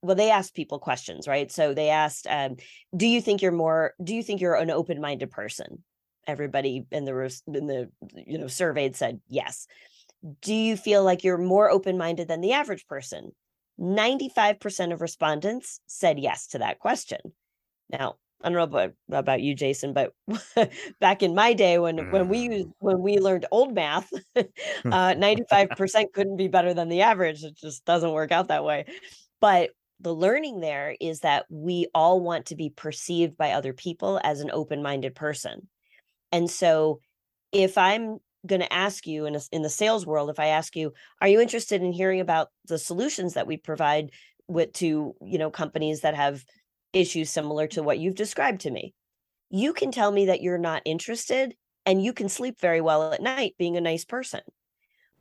Well, they asked people questions, right? So they asked, um, "Do you think you're more? Do you think you're an open-minded person?" Everybody in the in the you know surveyed said yes. Do you feel like you're more open-minded than the average person? Ninety-five percent of respondents said yes to that question. Now. I don't know about you, Jason, but back in my day, when, when we used, when we learned old math, ninety five percent couldn't be better than the average. It just doesn't work out that way. But the learning there is that we all want to be perceived by other people as an open minded person. And so, if I'm going to ask you in a, in the sales world, if I ask you, are you interested in hearing about the solutions that we provide with to you know companies that have Issues similar to what you've described to me. You can tell me that you're not interested and you can sleep very well at night being a nice person.